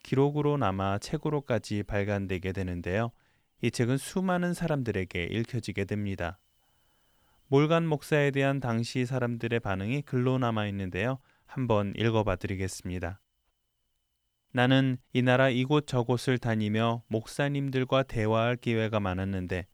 기록으로 남아 책으로까지 발간되게 되는데요. 이 책은 수많은 사람들에게 읽혀지게 됩니다. 몰간 목사에 대한 당시 사람들의 반응이 글로 남아있는데요, 한번 읽어봐드리겠습니다. 나는 이 나라 이곳 저곳을 다니며 목사님들과 대화할 기회가 많았는데,